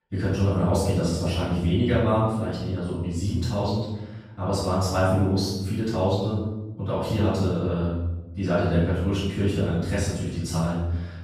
Wir können schon davon ausgehen, dass es wahrscheinlich weniger waren, vielleicht eher so um die 7.000. Aber es waren zweifellos viele Tausende und auch hier hatte... Äh, die Seite der katholischen Kirche ein Interesse natürlich, die Zahlen